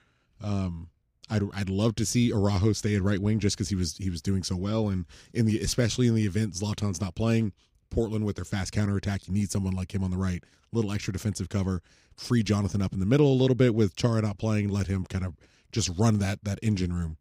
I'd I'd love to see Arajo stay at right wing just because he was he was doing so well, and in the especially in the event Zlatan's not playing. Portland with their fast counterattack. you need someone like him on the right, A little extra defensive cover, free Jonathan up in the middle a little bit with Chara not playing, let him kind of just run that that engine room.